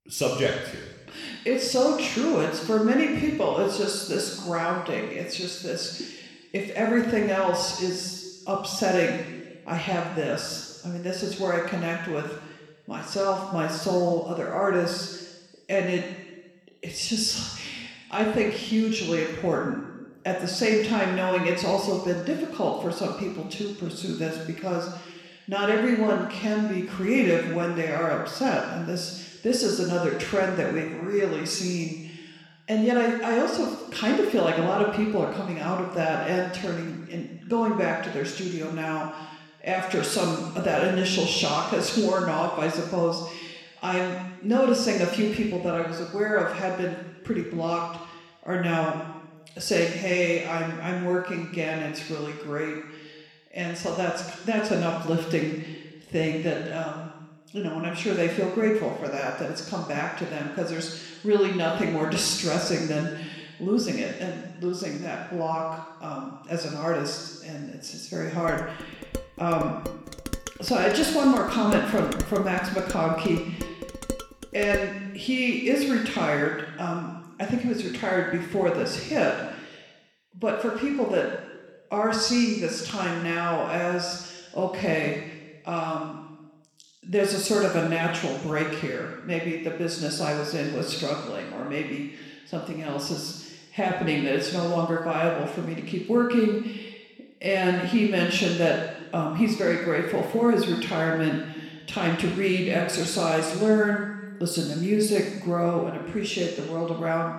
subject to. It's so true it's for many people it's just this grounding. It's just this if everything else is upsetting, I have this. I mean this is where I connect with myself, my soul, other artists and it it's just I think hugely important at the same time knowing it's also been difficult for some people to pursue this because not everyone can be creative when they are upset and this this is another trend that we've really seen and yet i i also kind of feel like a lot of people are coming out of that and turning and going back to their studio now after some of that initial shock has worn off i suppose i'm noticing a few people that i was aware of had been pretty blocked are now Saying hey, I'm I'm working again. It's really great, and so that's that's an uplifting thing that um, you know. And I'm sure they feel grateful for that that it's come back to them because there's really nothing more distressing than losing it and losing that block um, as an artist, and it's it's very hard. Um, so I just one more comment from from Max McConkey. and he is retired. Um, I think he was retired before this hit. But for people that are seeing this time now as okay, um, there's a sort of a natural break here. Maybe the business I was in was struggling, or maybe something else is happening that it's no longer viable for me to keep working. And he mentioned that um, he's very grateful for his retirement time to read, exercise, learn. Listen to music, grow, and appreciate the world around